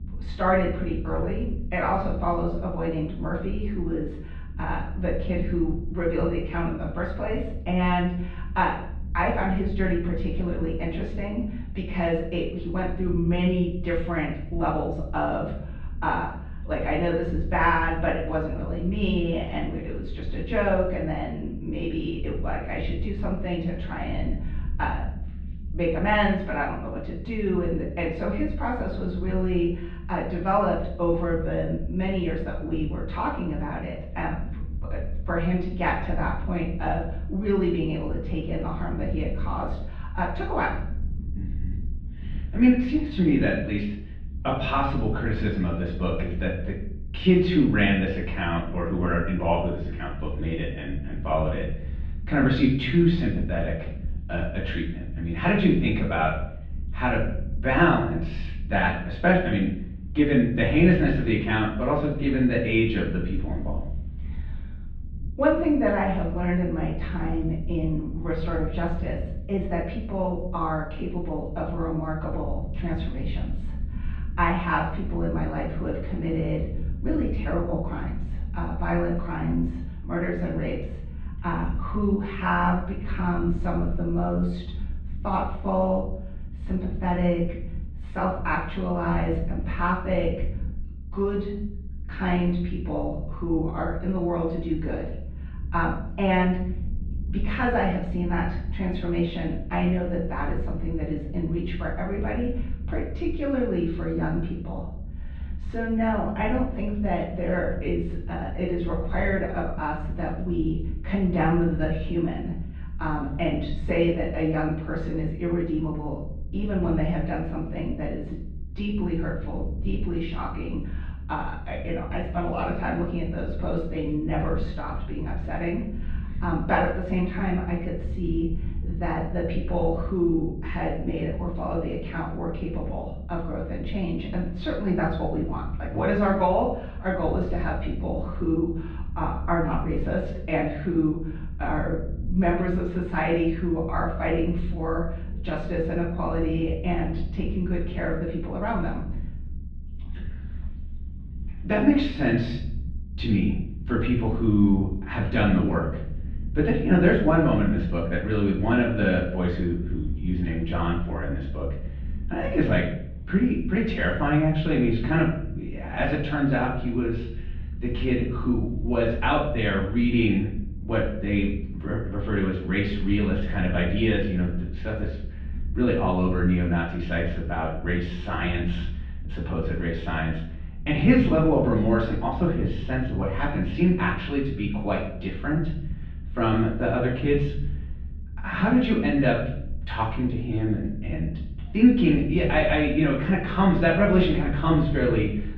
started pretty early. It also follows a boy named Murphy who was uh, the kid who revealed the account in the first place and. Uh, I found his journey particularly interesting because it, he went through many different levels of, uh, like I know this is bad, but it wasn't really me, and we, it was just a joke, and then maybe it like I should do something to try and. Uh, Make amends, but I don't know what to do, and and so his process was really uh, developed over the many years that we were talking about it. Um, For him to get to that point of really being able to take in the harm that he had caused, uh, took a while. Mm -hmm. I mean, it seems to me that at least a possible criticism of this book is that the kids who ran this account or who were involved with this account both made it and and followed it, kind of received too sympathetic a treatment i mean how did you think about how to balance that especially i mean given the heinousness of the account but also given the age of the people involved one thing that i have learned in my time in restorative justice is that people are capable of remarkable transformations i have people in my life who have committed really terrible crimes uh, violent crimes murders and rapes uh, who have become some of the most thoughtful, sympathetic, self actualized, empathic, good, kind people who are in the world to do good. Um, and because I have seen that transformation, I know that that is something that is in reach for everybody, particularly for young people. So, no, I don't think that there is, uh, it is required of us that we condemn the human um, and say that a young person is irredeemable, even when they have done something that is deeply hurtful, deeply shocking. Uh, You know, I spent a lot of time looking at those posts, they never stopped being upsetting. Um, but at the same time, I could see that the people who had made or followed the account were capable of growth and change. And certainly that's what we want. Like, mm-hmm. what is our goal? Our goal is to have people who uh, are not racist and who are members of society who are fighting for justice and equality and taking good care of the people around them. That makes sense to me for people who have done the work. But there, you know, there's one moment in this book that really with one of the boys who who use the name John for in this book, and I think is like pretty pretty terrifying. Actually, I mean, he's kind of as it turns out, he was the kid who was out there reading what they re- refer to as race realist kind of ideas. You know, stuff that's really all over neo-Nazi sites about race science, supposed race science, and his level of remorse and also his sense of what happened seem actually to be quite different from the other kids how did you end up talking to him and, and thinking yeah I, I you know it kind of comes that revelation kind of comes fairly